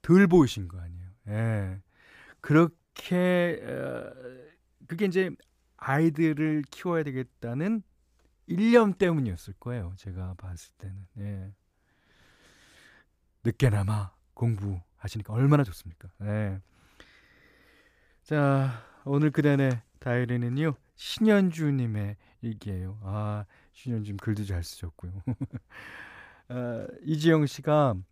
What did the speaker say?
덜 보이신 거 아니에요. 예. 그렇게, 어, 그게 이제 아이들을 키워야 되겠다는 일념 때문이었을 거예요. 제가 봤을 때는. 예. 늦게나마 공부하시니까 얼마나 좋습니까. 예. 자, 오늘 그대에 다이리는요, 신현주님의 얘기예요 아, 신현주님 글도 잘쓰셨고요 아, 이지영 씨가